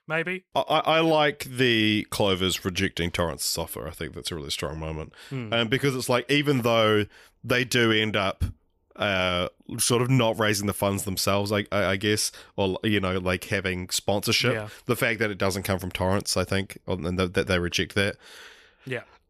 maybe. I, I like the Clovers rejecting Torrance's offer. I think that's a really strong moment, and mm. um, because it's like even though they do end up. Uh, sort of not raising the funds themselves, I I, I guess, or you know, like having sponsorship. Yeah. The fact that it doesn't come from Torrance, I think, or the, that they reject that.